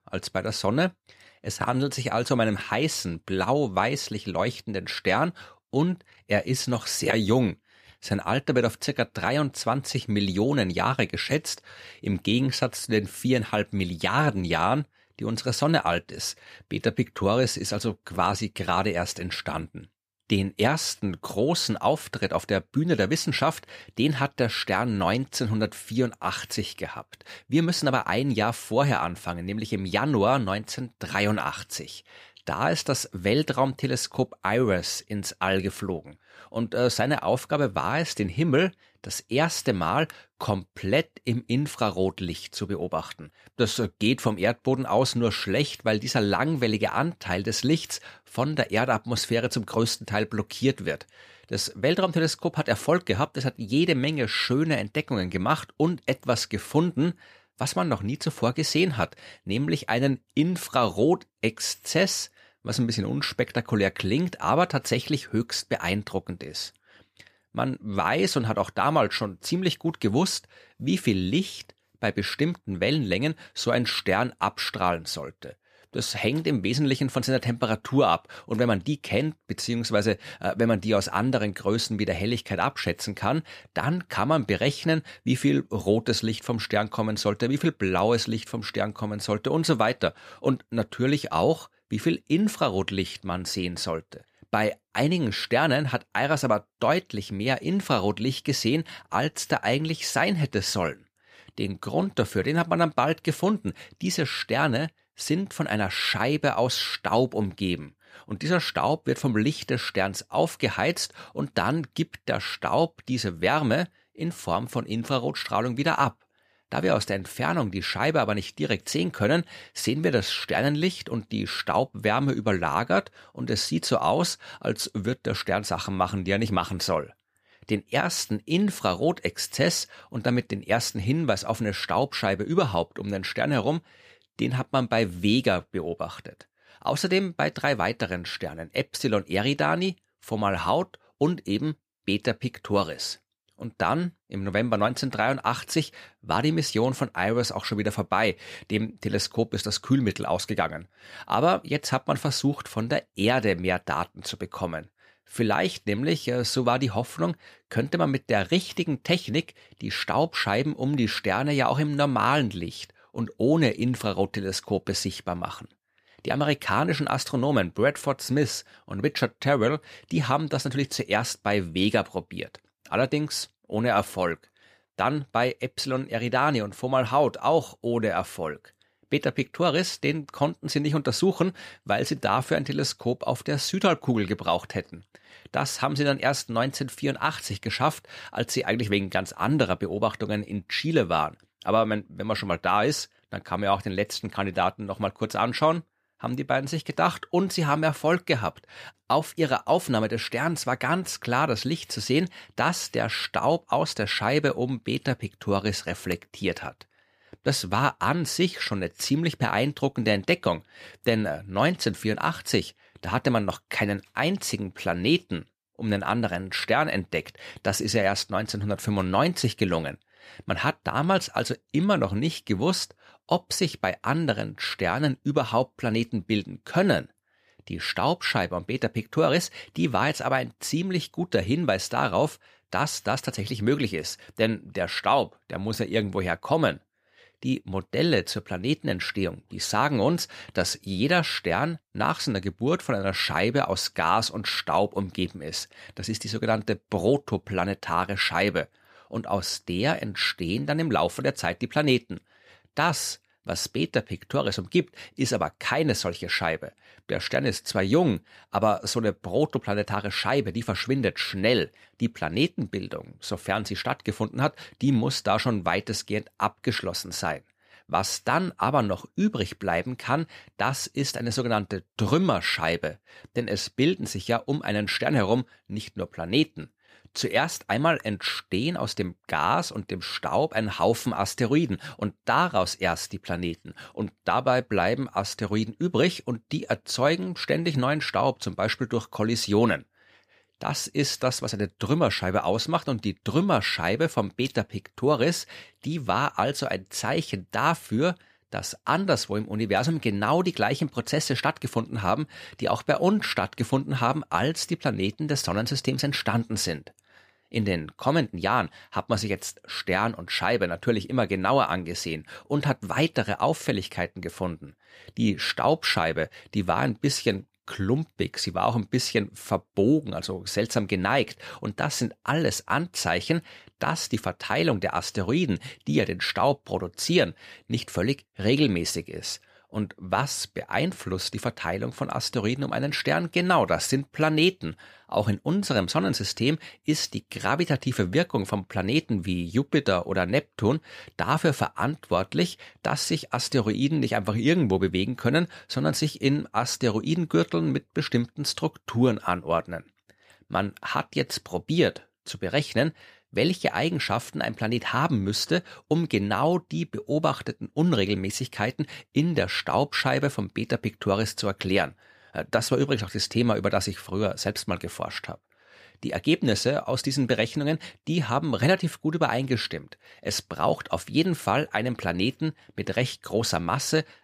als bei der Sonne. Es handelt sich also um einen heißen, blau-weißlich leuchtenden Stern und er ist noch sehr jung. Sein Alter wird auf ca. 23 Millionen Jahre geschätzt, im Gegensatz zu den viereinhalb Milliarden Jahren die unsere Sonne alt ist. Beta Pictoris ist also quasi gerade erst entstanden. Den ersten großen Auftritt auf der Bühne der Wissenschaft, den hat der Stern 1984 gehabt. Wir müssen aber ein Jahr vorher anfangen, nämlich im Januar 1983. Da ist das Weltraumteleskop IRIS ins All geflogen und äh, seine Aufgabe war es, den Himmel das erste Mal komplett im Infrarotlicht zu beobachten. Das geht vom Erdboden aus nur schlecht, weil dieser langwellige Anteil des Lichts von der Erdatmosphäre zum größten Teil blockiert wird. Das Weltraumteleskop hat Erfolg gehabt. Es hat jede Menge schöne Entdeckungen gemacht und etwas gefunden, was man noch nie zuvor gesehen hat, nämlich einen Infrarotexzess was ein bisschen unspektakulär klingt, aber tatsächlich höchst beeindruckend ist. Man weiß und hat auch damals schon ziemlich gut gewusst, wie viel Licht bei bestimmten Wellenlängen so ein Stern abstrahlen sollte. Das hängt im Wesentlichen von seiner Temperatur ab. Und wenn man die kennt, beziehungsweise äh, wenn man die aus anderen Größen wie der Helligkeit abschätzen kann, dann kann man berechnen, wie viel rotes Licht vom Stern kommen sollte, wie viel blaues Licht vom Stern kommen sollte und so weiter. Und natürlich auch, wie viel Infrarotlicht man sehen sollte. Bei einigen Sternen hat Eiras aber deutlich mehr Infrarotlicht gesehen, als da eigentlich sein hätte sollen. Den Grund dafür, den hat man dann bald gefunden, diese Sterne sind von einer Scheibe aus Staub umgeben. Und dieser Staub wird vom Licht des Sterns aufgeheizt und dann gibt der Staub diese Wärme in Form von Infrarotstrahlung wieder ab. Da wir aus der Entfernung die Scheibe aber nicht direkt sehen können, sehen wir das Sternenlicht und die Staubwärme überlagert und es sieht so aus, als wird der Stern Sachen machen, die er nicht machen soll. Den ersten Infrarotexzess und damit den ersten Hinweis auf eine Staubscheibe überhaupt um den Stern herum, den hat man bei Vega beobachtet. Außerdem bei drei weiteren Sternen, Epsilon Eridani, Formal und eben Beta Pictoris. Und dann, im November 1983, war die Mission von Iris auch schon wieder vorbei. Dem Teleskop ist das Kühlmittel ausgegangen. Aber jetzt hat man versucht, von der Erde mehr Daten zu bekommen. Vielleicht nämlich, so war die Hoffnung, könnte man mit der richtigen Technik die Staubscheiben um die Sterne ja auch im normalen Licht und ohne Infrarotteleskope sichtbar machen. Die amerikanischen Astronomen Bradford Smith und Richard Terrell, die haben das natürlich zuerst bei Vega probiert. Allerdings ohne Erfolg. Dann bei Epsilon Eridani und Fomalhaut auch ohne Erfolg. Beta Pictoris, den konnten sie nicht untersuchen, weil sie dafür ein Teleskop auf der Südhalbkugel gebraucht hätten. Das haben sie dann erst 1984 geschafft, als sie eigentlich wegen ganz anderer Beobachtungen in Chile waren. Aber wenn man schon mal da ist, dann kann man ja auch den letzten Kandidaten nochmal kurz anschauen haben die beiden sich gedacht und sie haben Erfolg gehabt. Auf ihrer Aufnahme des Sterns war ganz klar das Licht zu sehen, das der Staub aus der Scheibe um Beta Pictoris reflektiert hat. Das war an sich schon eine ziemlich beeindruckende Entdeckung, denn 1984, da hatte man noch keinen einzigen Planeten um einen anderen Stern entdeckt, das ist ja erst 1995 gelungen man hat damals also immer noch nicht gewusst ob sich bei anderen sternen überhaupt planeten bilden können die staubscheibe um beta pictoris die war jetzt aber ein ziemlich guter hinweis darauf dass das tatsächlich möglich ist denn der staub der muss ja irgendwoher kommen die modelle zur planetenentstehung die sagen uns dass jeder stern nach seiner geburt von einer scheibe aus gas und staub umgeben ist das ist die sogenannte protoplanetare scheibe und aus der entstehen dann im Laufe der Zeit die Planeten. Das, was Beta Pictoris umgibt, ist aber keine solche Scheibe. Der Stern ist zwar jung, aber so eine protoplanetare Scheibe, die verschwindet schnell. Die Planetenbildung, sofern sie stattgefunden hat, die muss da schon weitestgehend abgeschlossen sein. Was dann aber noch übrig bleiben kann, das ist eine sogenannte Trümmerscheibe. Denn es bilden sich ja um einen Stern herum nicht nur Planeten. Zuerst einmal entstehen aus dem Gas und dem Staub ein Haufen Asteroiden und daraus erst die Planeten. Und dabei bleiben Asteroiden übrig und die erzeugen ständig neuen Staub, zum Beispiel durch Kollisionen. Das ist das, was eine Trümmerscheibe ausmacht und die Trümmerscheibe vom Beta Pictoris, die war also ein Zeichen dafür, dass anderswo im Universum genau die gleichen Prozesse stattgefunden haben, die auch bei uns stattgefunden haben, als die Planeten des Sonnensystems entstanden sind. In den kommenden Jahren hat man sich jetzt Stern und Scheibe natürlich immer genauer angesehen und hat weitere Auffälligkeiten gefunden. Die Staubscheibe, die war ein bisschen... Klumpig, sie war auch ein bisschen verbogen, also seltsam geneigt, und das sind alles Anzeichen, dass die Verteilung der Asteroiden, die ja den Staub produzieren, nicht völlig regelmäßig ist. Und was beeinflusst die Verteilung von Asteroiden um einen Stern? Genau das sind Planeten. Auch in unserem Sonnensystem ist die gravitative Wirkung von Planeten wie Jupiter oder Neptun dafür verantwortlich, dass sich Asteroiden nicht einfach irgendwo bewegen können, sondern sich in Asteroidengürteln mit bestimmten Strukturen anordnen. Man hat jetzt probiert zu berechnen, welche Eigenschaften ein Planet haben müsste, um genau die beobachteten Unregelmäßigkeiten in der Staubscheibe von Beta Pictoris zu erklären. Das war übrigens auch das Thema, über das ich früher selbst mal geforscht habe. Die Ergebnisse aus diesen Berechnungen, die haben relativ gut übereingestimmt. Es braucht auf jeden Fall einen Planeten mit recht großer Masse